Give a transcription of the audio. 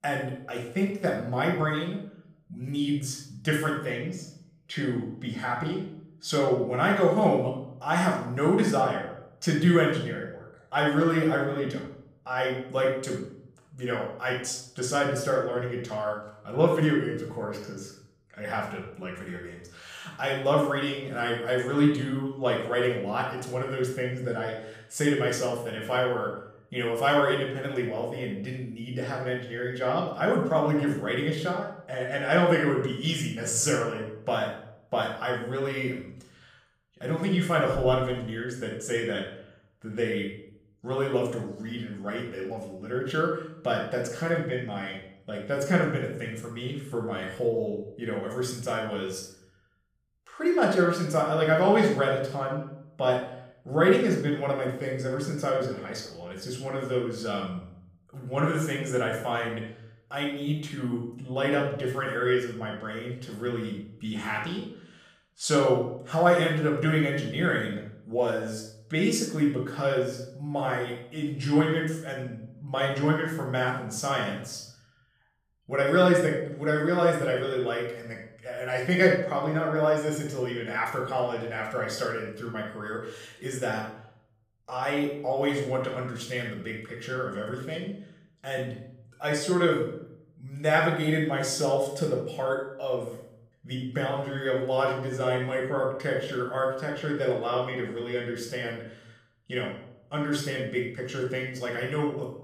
and i think that my brain needs different things to be happy so when i go home i have no desire to do engineering work i really i really don't i like to you know, I t- decided to start learning guitar. I love video games, of course, because I have to like video games. I love reading, and I I really do like writing a lot. It's one of those things that I say to myself that if I were you know if I were independently wealthy and didn't need to have an engineering job, I would probably give writing a shot. And, and I don't think it would be easy necessarily, but but I really um, I don't think you find a whole lot of engineers that say that they really love to read and write they love literature but that's kind of been my like that's kind of been a thing for me for my whole you know ever since i was pretty much ever since i like i've always read a ton but writing has been one of my things ever since i was in high school and it's just one of those um one of the things that i find i need to light up different areas of my brain to really be happy so how i ended up doing engineering was basically because my enjoyment and my enjoyment for math and science, what I realized that, what I realized that I really like, and that, and I think I'd probably not realize this until even after college and after I started through my career, is that I always want to understand the big picture of everything. And I sort of navigated myself to the part of the boundary of logic design, microarchitecture, architecture that allowed me to really understand, you know, understand big picture things. Like, I know a